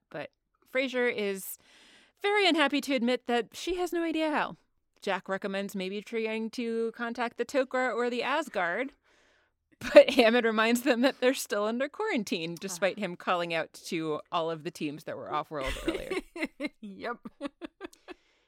But Fraser is very unhappy to admit that she has no idea how. Jack recommends maybe trying to contact the Tokra or the Asgard. But Hammond reminds them that they're still under quarantine, despite him calling out to all of the teams that were off-world earlier. yep.